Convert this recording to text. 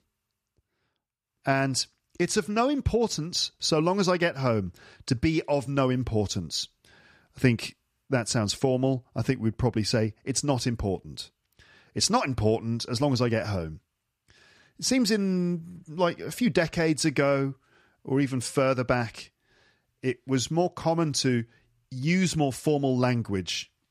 And it's of no importance, so long as I get home, to be of no importance. I think. That sounds formal. I think we'd probably say it's not important. It's not important as long as I get home. It seems in like a few decades ago or even further back, it was more common to use more formal language,